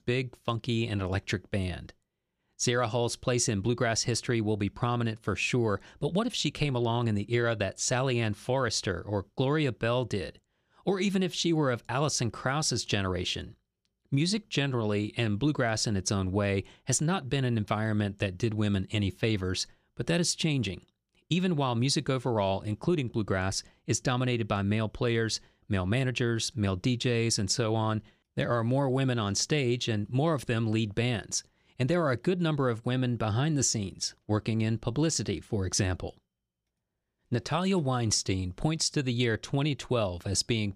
big, funky, and electric band. Sarah Hall’s place in Bluegrass history will be prominent for sure, but what if she came along in the era that Sally Ann Forrester or Gloria Bell did? Or even if she were of Alison Krauss’s generation? Music generally, and bluegrass in its own way, has not been an environment that did women any favors, but that is changing. Even while music overall, including Bluegrass, is dominated by male players, male managers, male DJs, and so on, there are more women on stage and more of them lead bands. And there are a good number of women behind the scenes, working in publicity, for example. Natalia Weinstein points to the year 2012 as being